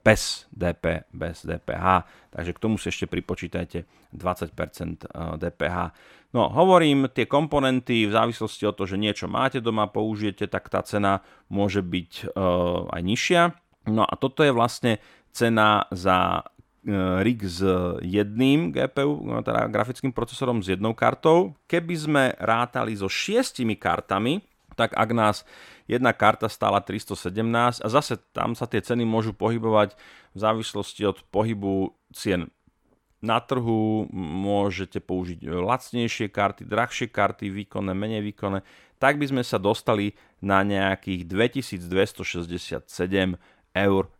bez DP, bez DPH, takže k tomu si ešte pripočítajte 20% DPH. No hovorím, tie komponenty v závislosti od toho, že niečo máte doma, použijete, tak tá cena môže byť e, aj nižšia. No a toto je vlastne cena za e, Rig s jedným GPU, teda grafickým procesorom s jednou kartou. Keby sme rátali so šiestimi kartami, tak ak nás jedna karta stála 317 a zase tam sa tie ceny môžu pohybovať v závislosti od pohybu cien na trhu môžete použiť lacnejšie karty, drahšie karty, výkonné, menej výkonné, tak by sme sa dostali na nejakých 2267 eur